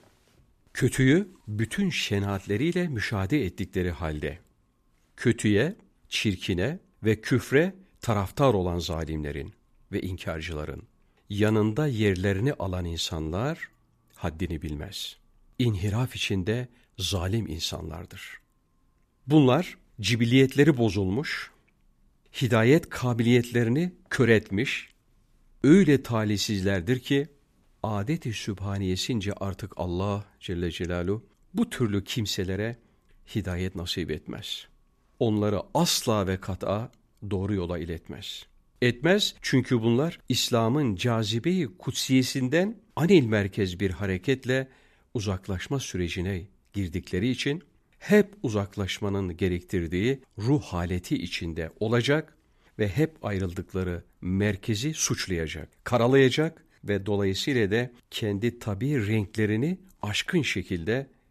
kötüyü bütün şenaatleriyle müşahede ettikleri halde, kötüye, çirkine ve küfre taraftar olan zalimlerin ve inkarcıların yanında yerlerini alan insanlar haddini bilmez. İnhiraf içinde zalim insanlardır. Bunlar cibiliyetleri bozulmuş, hidayet kabiliyetlerini kör etmiş, öyle talihsizlerdir ki, adet-i sübhaniyesince artık Allah Celle Celaluhu bu türlü kimselere hidayet nasip etmez. Onları asla ve kata doğru yola iletmez. Etmez çünkü bunlar İslam'ın cazibeyi kutsiyesinden anil merkez bir hareketle uzaklaşma sürecine girdikleri için hep uzaklaşmanın gerektirdiği ruh haleti içinde olacak ve hep ayrıldıkları merkezi suçlayacak, karalayacak ve dolayısıyla da kendi tabi renklerini aşkın şekilde